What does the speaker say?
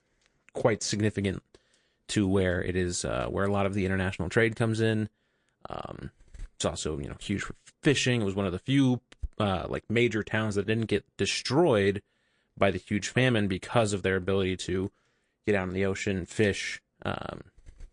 quite significant. To where it is, uh, where a lot of the international trade comes in. Um, it's also, you know, huge for fishing. It was one of the few, uh, like, major towns that didn't get destroyed by the huge famine because of their ability to get out in the ocean, fish, um,